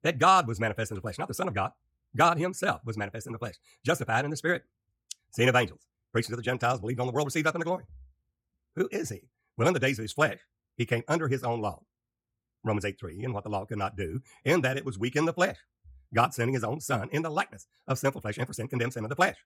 That God was manifest in the flesh. Not the Son of God. God Himself was manifest in the flesh, justified in the spirit, seen of angels, preaching to the Gentiles, believed on the world, received up in the glory. Who is he? Well, in the days of his flesh, he came under his own law. Romans 8, 3. And what the law could not do, in that it was weak in the flesh. God sending his own son in the likeness of sinful flesh, and for sin condemned sin of the flesh.